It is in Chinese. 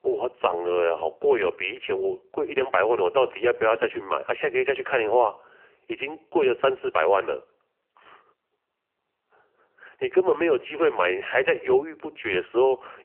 哇涨了呀，好贵哦、喔，比以前我贵一两百万了，我到底要不要再去买？啊，下个月再去看的话。已经贵了三四百万了，你根本没有机会买，还在犹豫不决的时候